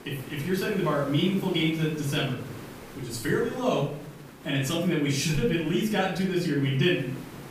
If if you're setting the bar at meaningful games at December, which is fairly low, and it's something that we should have at least gotten to this year and we didn't,